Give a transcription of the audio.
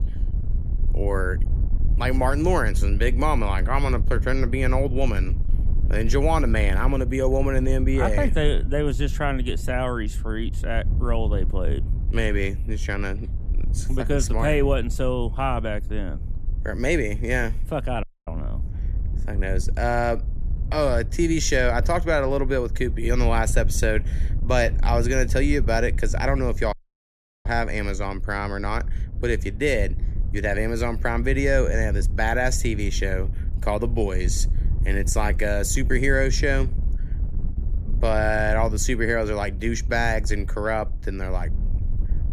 or like martin lawrence and big mama like i'm gonna pretend to be an old woman and Joanna, man i'm gonna be a woman in the nba i think they they was just trying to get salaries for each role they played maybe just trying to because smart. the pay wasn't so high back then or maybe yeah fuck i don't know fuck knows uh oh a tv show i talked about it a little bit with Koopy on the last episode but i was gonna tell you about it because i don't know if y'all have amazon prime or not but if you did you'd have amazon prime video and they have this badass tv show called the boys and It's like a superhero show, but all the superheroes are like douchebags and corrupt and they're like